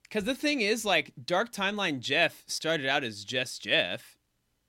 Because the thing is, like, Dark Timeline Jeff started out as just Jeff.